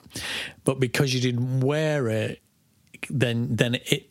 but because you didn't wear it then then it